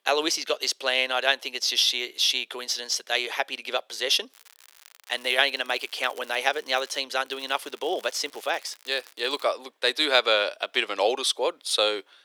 Aloisi's got this plan. I don't think it's just sheer, sheer coincidence that they are happy to give up possession. And they're only going to make it count when they have it, and the other teams aren't doing enough with the ball. That's simple facts. Yeah, yeah. Look, look, they do have a, a bit of an older squad, so